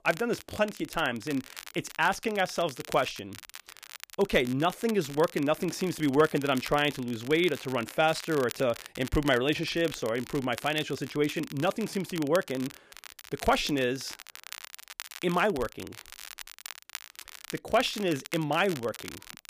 I've done this plenty of times. And it's asking ourselves the question okay, nothing is working. Nothing seems to be working that I'm trying to lose weight or to run faster or to improve my relationships or improve my financial situation. Nothing seems to be working the question is am i working the question is am i working